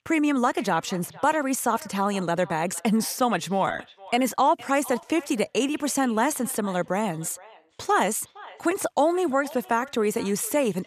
premium luggage options buttery soft italian leather bags and so much more and is all priced at 50 to 80 percent less than similar brands. Plus, Quince only works with factories that use safe and